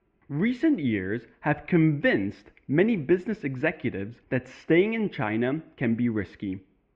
Recent years have convinced many business executives that staying in China can be risky.